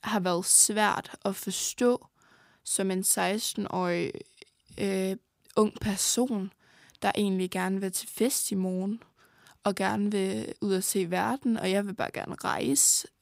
har været svært at forstå som en 16-årig øh, Ung person, der egentlig gerne vil til fest i morgen, og gerne vil ud og se verden, og jeg vil bare gerne rejse.